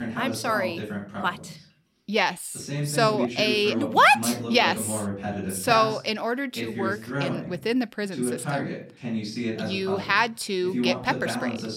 I'm sorry. What? Yes. So a What? Yes. So in order to work in within the prison system, you had to get pepper sprayed.